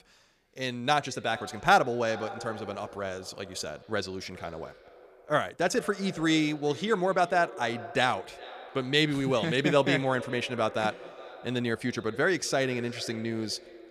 in not just a backwards compatible way, but in terms of an up-res, like you said, resolution kind of way. All right, that's it for E3. We'll hear more about that. I doubt, but maybe we will. Maybe there'll be more information about that in the near future. But very exciting and interesting news.